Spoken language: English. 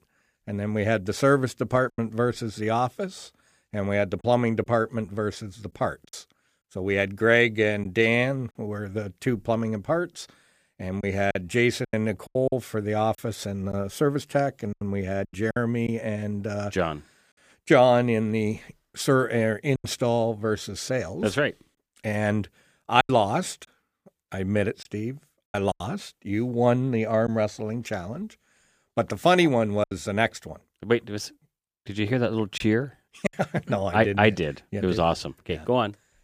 and then we had the service department versus the office and we had the plumbing department versus the parts so we had greg and dan who were the two plumbing and parts and we had jason and nicole for the office and the service tech and then we had jeremy and uh, john John in the Sir Air uh, Install versus Sales. That's right, and I lost. I admit it, Steve. I lost. You won the arm wrestling challenge, but the funny one was the next one. Wait, was, did you hear that little cheer? no, I, I didn't. I did. Yeah, it did. was awesome. Okay, yeah. go on.